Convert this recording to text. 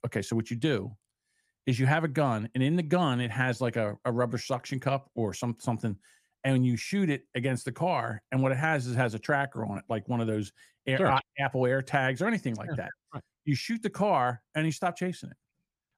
Okay, so what you do is you have a gun, and in the gun it has like a, a rubber suction cup or some something, and you shoot it against the car. And what it has is it has a tracker on it, like one of those Air, sure. Apple Air Tags or anything sure. like that. Right. You shoot the car, and you stop chasing it.